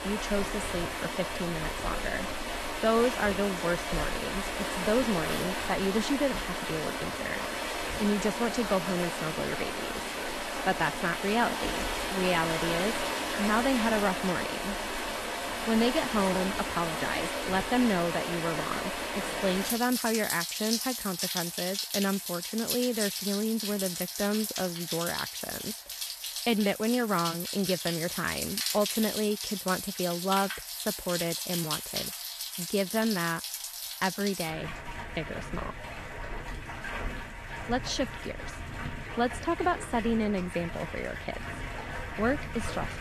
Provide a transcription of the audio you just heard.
you chose to sleep for 15 minutes longer. Those are the worst mornings. It's those mornings that you wish you didn't have to be a working parent and you just want to go home and snuggle your babies. But that's not reality. Reality is, now they had a rough morning. When they get home, apologize. Let them know that you were wrong. Explain to them how your actions had consequences and unfortunately their feelings were the victims of your actions. Admit when you're wrong and give them your time. Ultimately, kids want to feel loved, supported, and wanted. Give them that every day, big or small. Let's shift gears. Let's talk about setting an example for your kids. Work is